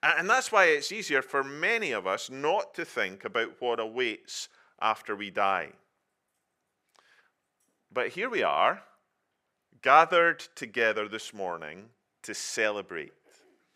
And that's why it's easier for many of us not to think about what awaits after we die. But here we are, gathered together this morning to celebrate.